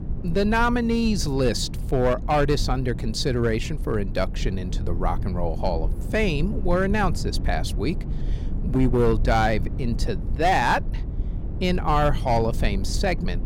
The nominees list for artists under consideration for induction into the Rock and Roll Hall of Fame were announced this past week. We will dive into that in our Hall of Fame segment,